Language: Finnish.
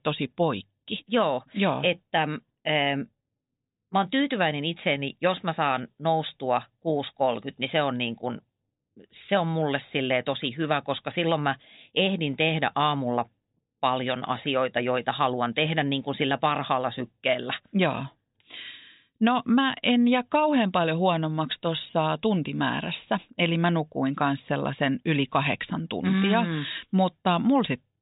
tosi poikki. Joo, Joo. että äh, mä oon tyytyväinen itseeni, jos mä saan noustua 6.30, niin se on niin kun, se on mulle sille tosi hyvä, koska silloin mä ehdin tehdä aamulla paljon asioita, joita haluan tehdä niin sillä parhaalla sykkeellä. Joo. No mä en jää kauhean paljon huonommaksi tuossa tuntimäärässä, eli mä nukuin kanssa sellaisen yli kahdeksan tuntia, mm-hmm. mutta mulle